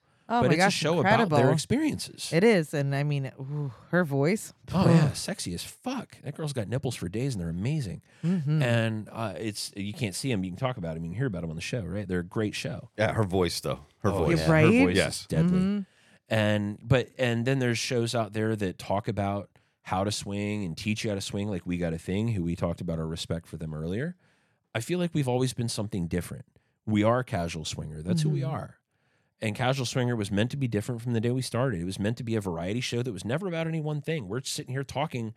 Oh but my it's gosh, a show incredible. about their experiences. It is, and I mean, ooh, her voice. Oh yeah, wow. sexy as fuck. That girl's got nipples for days, and they're amazing. Mm-hmm. And uh, it's you can't see them, you can talk about them, you can hear about them on the show, right? They're a great show. Yeah, her voice though. Her oh, voice. Yeah. Right. Her voice yes. Is deadly. Mm-hmm. And but and then there's shows out there that talk about how to swing and teach you how to swing. Like we got a thing. Who we talked about our respect for them earlier. I feel like we've always been something different. We are a casual swinger. That's mm-hmm. who we are. And Casual Swinger was meant to be different from the day we started. It was meant to be a variety show that was never about any one thing. We're sitting here talking